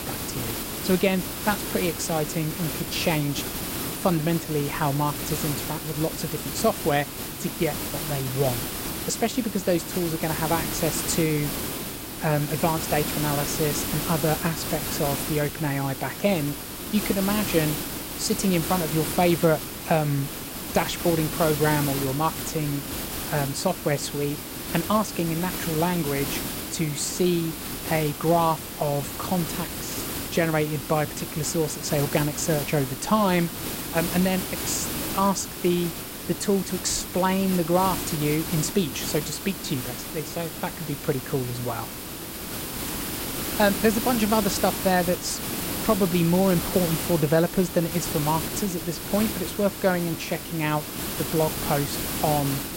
back to you. So, again, that's pretty exciting and could change fundamentally how marketers interact with lots of different software to get what they want, especially because those tools are going to have access to um, advanced data analysis and other aspects of the open AI backend. You could imagine sitting in front of your favorite um, dashboarding program or your marketing um, software suite and asking in natural language to see a graph of contacts generated by a particular source that say organic search over time. Um, and then ex- ask the the tool to explain the graph to you in speech, so to speak to you basically. So that could be pretty cool as well. Um, there's a bunch of other stuff there that's probably more important for developers than it is for marketers at this point, but it's worth going and checking out the blog post on